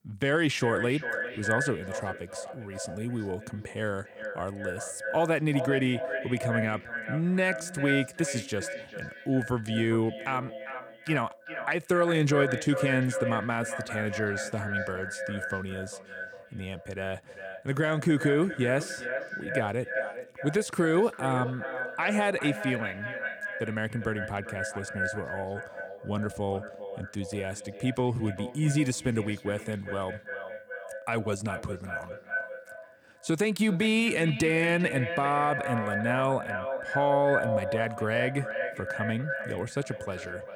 very shortly, who is also in the tropics recently. We will compare our lists. All that nitty gritty will be coming up next week. This is just an overview. Um, you know, I thoroughly enjoyed the toucans, the mats, the tanagers, the hummingbirds, the euphonias. And the ampida and the ground cuckoo. Yes, we got it. With this crew, um, I had a feeling that American Birding Podcast listeners were all wonderful, enthusiastic people who would be easy to spend a week with, and well, I was not proven wrong. So thank you, B and Dan, and Bob and Linell and Paul and my dad Greg for coming. Y'all were such a pleasure